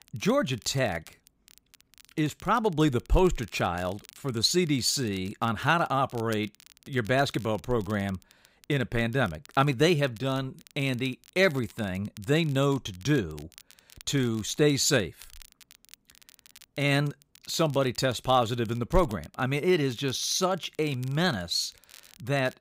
Georgia Tech is probably the poster child for the cdc on how to operate your basketball program in a pandemic i mean they have done andy everything they know to do to stay safe and somebody test positive in the program i mean it is just such a menace that